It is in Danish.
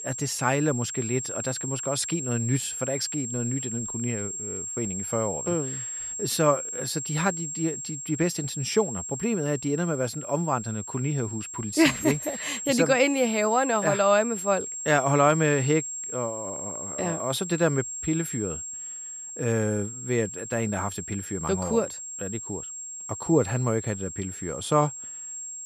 at det sejler måske lidt, og der skal måske også ske noget nyt, for der er ikke sket noget nyt i den kolonierforening i 40 år. Mm. Så altså, de har de, de, de, de, bedste intentioner. Problemet er, at de ender med at være sådan en omvandrende kolonierhuspolitik. ikke? ja, så, de går ind i haverne og holder ja, øje med folk. Ja, og holder øje med hæk og, og, ja. og, så det der med pillefyret. Øh, ved at der er en, der har haft et pillefyr mange år. Det er år. Kurt. Ja, det er Kurt. Og kurt, han må jo ikke have det der pillefyr, og så,